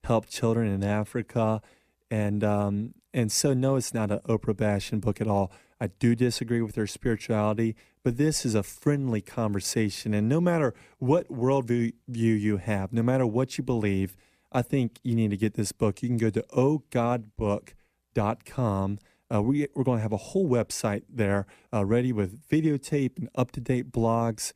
helped children in Africa, and um, and so no, it's not an Oprah bashing book at all. I do disagree with her spirituality. But this is a friendly conversation. And no matter what worldview you have, no matter what you believe, I think you need to get this book. You can go to ogodbook.com. Uh, we, we're going to have a whole website there uh, ready with videotape and up to date blogs